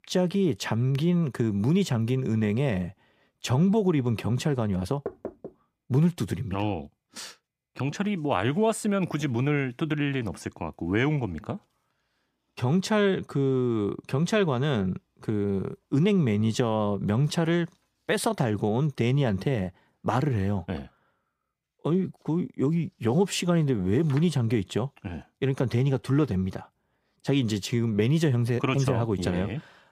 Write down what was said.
잠긴 그 문이 잠긴 은행에 정복을 입은 경찰관이 와서 문을 두드립니다. 어. 경찰이 뭐 알고 왔으면 굳이 문을 두드릴 일은 없을 것 같고 왜온 겁니까? 경찰 그 경찰관은 네. 그 은행 매니저 명찰을 뺏어 달고 온 데니한테 말을 해요. 네. 어이 그 여기 영업 시간인데 왜 문이 잠겨 있죠? 그러니까 네. 데니가 둘러댑니다. 자기 이제 지금 매니저 형세 매제를 그렇죠. 하고 있잖아요.